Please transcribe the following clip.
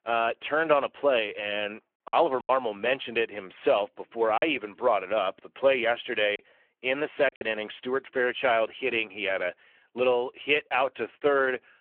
Uh, turned on a play and Oliver Marmol mentioned it himself before I even brought it up. The play yesterday in the second inning, Stuart Fairchild hitting. He had a little hit out to third.